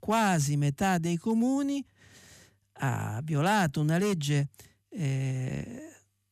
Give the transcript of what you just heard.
quasi metà dei comuni ha violato una legge